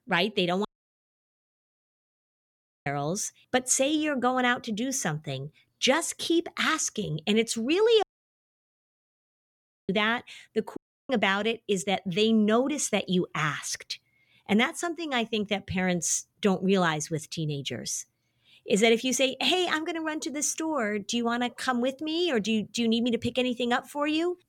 right? They don't want carols. But say you're going out to do something, just keep asking. And it's really that. The cool thing about it is that they notice that you asked. And that's something I think that parents don't realize with teenagers is that if you say, "Hey, I'm going to run to the store. Do you want to come with me or do you do you need me to pick anything up for you?"